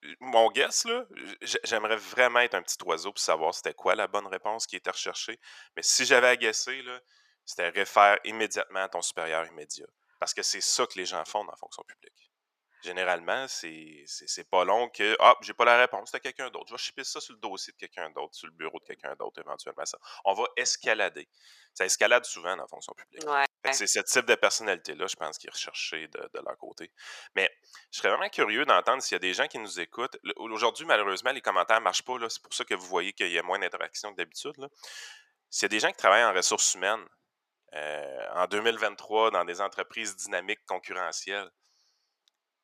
Mon guess, là, j'aimerais vraiment être un petit oiseau pour savoir c'était quoi la bonne réponse qui était recherchée. Mais si j'avais à guesser, là, c'était « refaire immédiatement à ton supérieur immédiat ». Parce que c'est ça que les gens font dans la fonction publique. Généralement, c'est, c'est, c'est pas long que ah, « hop, j'ai pas la réponse, c'est à quelqu'un d'autre ». Je vais chiper ça sur le dossier de quelqu'un d'autre, sur le bureau de quelqu'un d'autre éventuellement. Ça. On va escalader. Ça escalade souvent dans la fonction publique. Ouais. C'est ce type de personnalité-là, je pense, qui recherchait de, de leur côté. Mais je serais vraiment curieux d'entendre s'il y a des gens qui nous écoutent. Le, aujourd'hui, malheureusement, les commentaires ne marchent pas. Là. C'est pour ça que vous voyez qu'il y a moins d'interactions que d'habitude. Là. S'il y a des gens qui travaillent en ressources humaines euh, en 2023 dans des entreprises dynamiques, concurrentielles,